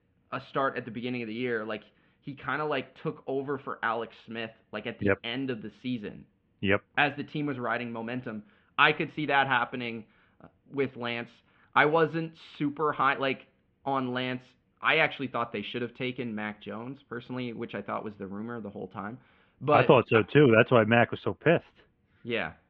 a start at the beginning of the year like he kind of like took over for Alex Smith like at the yep. end of the season yep as the team was riding momentum i could see that happening with lance i wasn't super high like on lance i actually thought they should have taken mac jones personally which i thought was the rumor the whole time but i thought so too that's why mac was so pissed yeah